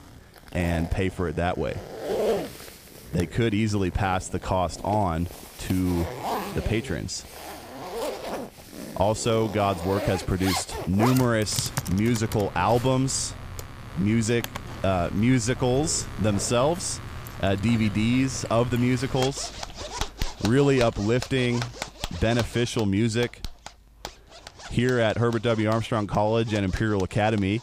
and pay for it that way, They could easily pass the cost on to the patrons. Also, God's work has produced numerous musical albums, music uh, musicals themselves. Uh, DVDs of the musicals, really uplifting, beneficial music. Here at Herbert W. Armstrong College and Imperial Academy,